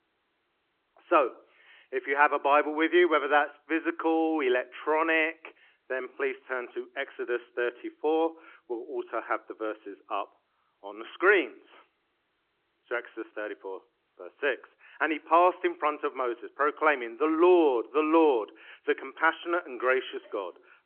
So, if you have a Bible with you, whether that's physical, electronic, then please turn to Exodus 34. We'll also have the verses up on the screens. So, Exodus 34, verse 6. And he passed in front of Moses, proclaiming, The Lord, the Lord, the compassionate and gracious God,